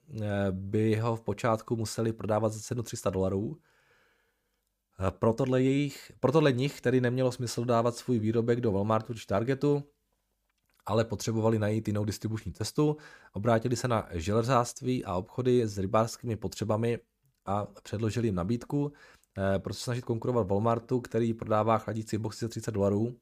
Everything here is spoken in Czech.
by ho v počátku museli prodávat za cenu 300 dolarů. Pro Proto dle nich, který nemělo smysl dávat svůj výrobek do Walmartu či Targetu, ale potřebovali najít jinou distribuční cestu, obrátili se na železářství a obchody s rybářskými potřebami a předložili jim nabídku, e, proč se snažit konkurovat Walmartu, který prodává chladící boxy za 30 dolarů